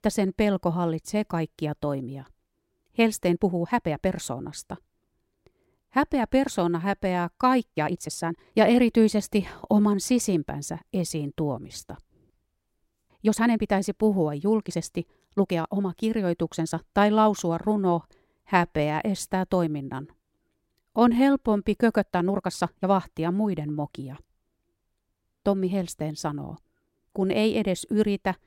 sen pelko hallitsee kaikkia toimia. Helstein puhuu häpeä persoonasta. Häpeä persona häpeää kaikkea itsessään ja erityisesti oman sisimpänsä esiin tuomista. Jos hänen pitäisi puhua julkisesti, lukea oma kirjoituksensa tai lausua runo, häpeä estää toiminnan. On helpompi kököttää nurkassa ja vahtia muiden mokia. Tommi Helsteen sanoo, kun ei edes yritä,